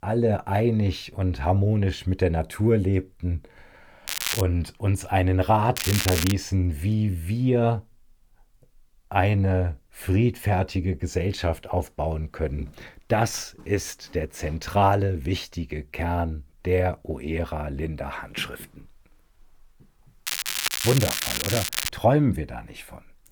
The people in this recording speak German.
alle einig und harmonisch mit der Natur lebten und uns einen Rat hinterließen, wie wir eine friedfertige Gesellschaft aufbauen können. Das ist der zentrale, wichtige Kern der oera linda Handschriften. Wundervoll, oder? Träumen wir da nicht von?